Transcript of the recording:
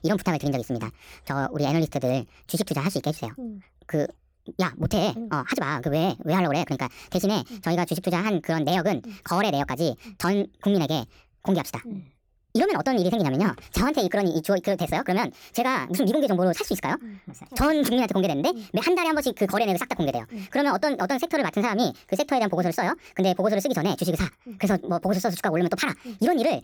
이런 부탁을 드린 적이 있습니다 저 우리 애널리스트들 주식 투자 할수 있게 해주세요. 음. 그야 못해, 음. 어 하지 마. 그왜왜 왜 하려고 그래? 그러니까 대신에 음. 저희가 주식 투자 한 그런 내역은 음. 거래 내역까지 전 국민에게 공개합시다. 음. 이러면 어떤 일이 생기냐면요. 저한테 이 그런 이 주어 그 됐어요. 그러면 제가 무슨 미공개 정보로 살수 있을까요? 음. 전 국민한테 공개됐는데 매한 달에 한 번씩 그 거래 내역을 싹다 공개돼요. 그러면 어떤, 어떤 섹터를 맡은 사람이 그 섹터에 대한 보고서를 써요. 근데 보고서를 쓰기 전에 주식을 사. 그래서 뭐 보고서 써서 주가가 오르면 또 팔아. 이런 일을